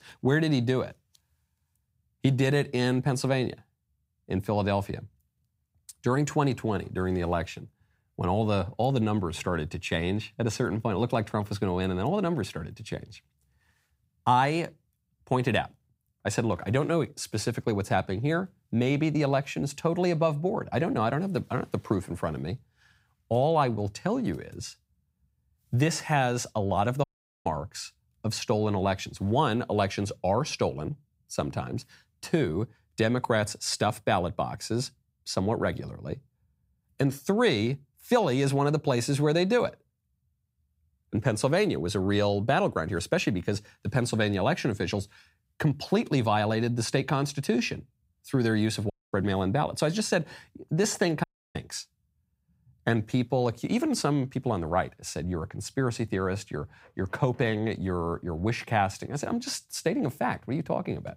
Where did he do it? He did it in Pennsylvania, in Philadelphia. During 2020, during the election, when all the, all the numbers started to change, at a certain point, it looked like Trump was going to win, and then all the numbers started to change. I pointed out, I said, Look, I don't know specifically what's happening here. Maybe the election is totally above board. I don't know. I don't have the, I don't have the proof in front of me. All I will tell you is, this has a lot of the hallmarks of stolen elections. One, elections are stolen sometimes. Two, Democrats stuff ballot boxes somewhat regularly. And three, Philly is one of the places where they do it. And Pennsylvania was a real battleground here, especially because the Pennsylvania election officials completely violated the state constitution through their use of widespread mail in ballots. So I just said this thing kind stinks and people even some people on the right said you're a conspiracy theorist you're you're coping you're you're wish casting i said i'm just stating a fact what are you talking